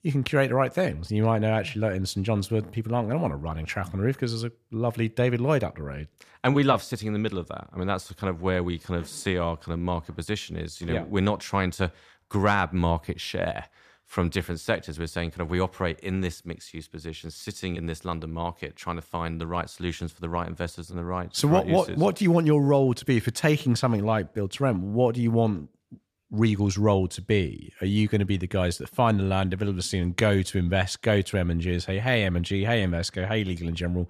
you can create the right things. And you might know actually, in St John's Wood, people aren't going to want a running track on the roof because there's a lovely David Lloyd up the road. And we love sitting in the middle of that. I mean, that's kind of where we kind of see our kind of market position is. You know, yeah. we're not trying to grab market share from different sectors. We're saying kind of we operate in this mixed use position, sitting in this London market, trying to find the right solutions for the right investors and the right. So, what right what, what do you want your role to be if you're taking something like Build to Rent? What do you want? Regal's role to be? Are you going to be the guys that find the land, develop the scene, and go to invest? Go to M Hey, M&G, hey, M and G. Hey, go Hey, Legal in General.